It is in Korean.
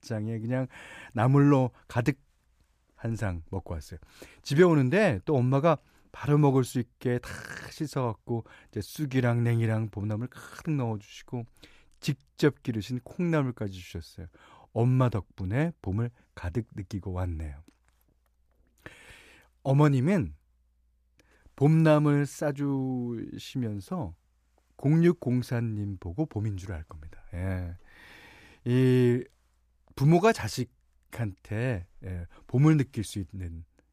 그냥 나물로 가득 한상 먹고 왔어요. 집에 오는데 또 엄마가 바로 먹을 수 있게 다 씻어갖고, 이제 쑥이랑 냉이랑 봄나물 가득 넣어주시고, 직접 기르신 콩나물까지 주셨어요. 엄마 덕분에 봄을 가득 느끼고 왔네요. 어머님은 봄나물 싸 주시면서 공육공산님 보고 봄인 줄알 겁니다. 예. 이 부모가 자식한테 예, 봄을 느낄 수 있는